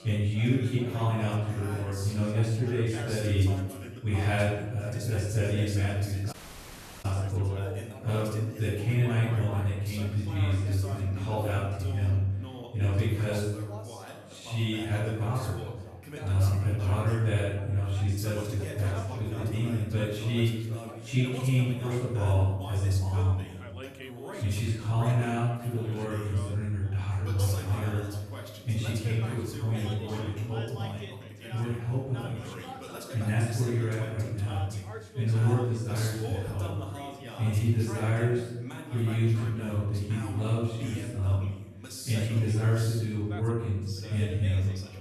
And you keep calling out to the Lord. You know, yesterday's study, we had a uh, study in Matthew's gospel of the Canaanite woman that came to Jesus and called out to him, you know, because she had a daughter, uh, a daughter that, you know, she says is vexed with the demon, but she she came, first of all, as a mom. And she's calling out to the Lord concerning her daughter, my daughter. And she came to the point of, Lord, help me. Lord, help us. And that's where you're at right now. And the Lord desires to help. And He desires for you to know that He loves your son. And He desires to do a work in, in Him